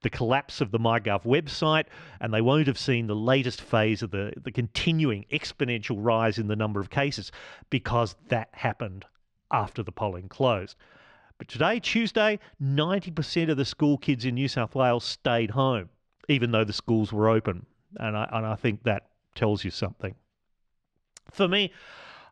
the collapse of the mygov website and they won't have seen the latest phase of the the continuing exponential rise in the number of cases because that happened after the polling closed but today tuesday 90% of the school kids in new south wales stayed home even though the schools were open and i and i think that tells you something for me